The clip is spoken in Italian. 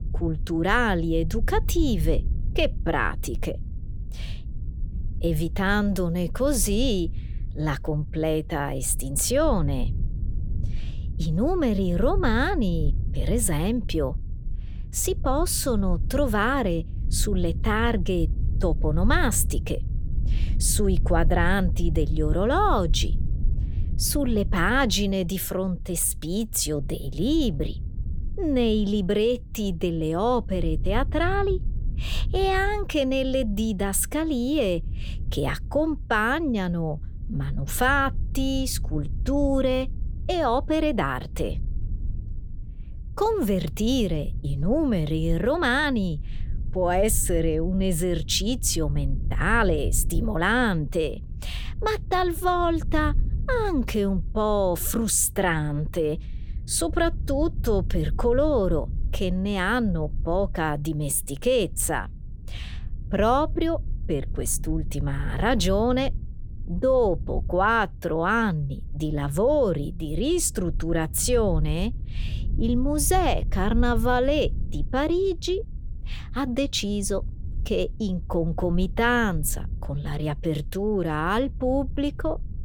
culturali ed educative che pratiche, evitandone così la completa estinzione. I numeri romani, per esempio, si possono trovare sulle targhe toponomastiche, sui quadranti degli orologi, sulle pagine di frontespizio dei libri, nei libretti delle opere teatrali e anche nelle didascalie che accompagnano manufatti, sculture e opere d'arte. Convertire i numeri romani può essere un esercizio mentale stimolante, ma talvolta anche un po' frustrante, soprattutto per coloro che ne hanno poca dimestichezza. Proprio per quest'ultima ragione, dopo quattro anni di lavori di ristrutturazione, il Musée Carnavalet di Parigi ha deciso che, in concomitanza con la riapertura al pubblico,